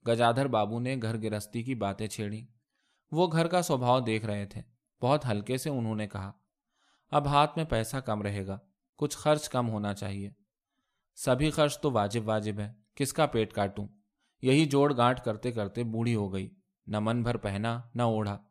گجادر بابو نے گھر گرستی کی باتیں چھیڑی وہ گھر کا سوبھاؤ دیکھ رہے تھے بہت ہلکے سے انہوں نے کہا اب ہاتھ میں پیسہ کم رہے گا کچھ خرچ کم ہونا چاہیے سبھی خرچ تو واجب واجب ہے کس کا پیٹ کاٹوں یہی جوڑ گانٹ کرتے کرتے بوڑھی ہو گئی نہ من بھر پہنا نہ اوڑھا